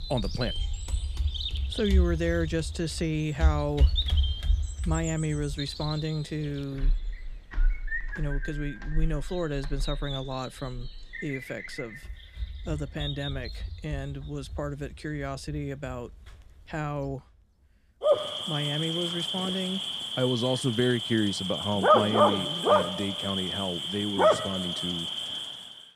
on the planet. So you were there just to see how Miami was responding to, you know, because we, we know Florida has been suffering a lot from the effects of. Of the pandemic and was part of it curiosity about how Miami was responding. I was also very curious about how Miami, uh, Dade County, how they were responding to